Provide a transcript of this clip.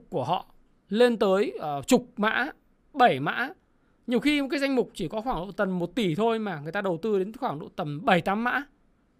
của họ lên tới uh, chục mã bảy mã nhiều khi một cái danh mục chỉ có khoảng độ tầm một tỷ thôi mà người ta đầu tư đến khoảng độ tầm bảy tám mã